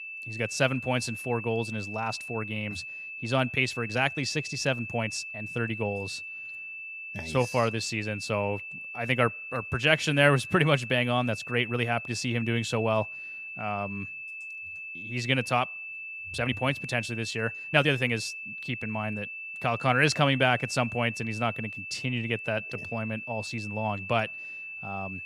he's got seven points and four goals in his last four games. He's on pace for exactly 67 points and 30 goals. Nice. So far this season. So, I think our, our projection there was pretty much bang on. That's great. Really happy to see him doing so well. Um, he's going to top 70 points potentially this year. Now, the other thing is keep in mind that Kyle Connor is coming back at some points and he's not going to continue to get that yeah. deployment all season long. But um,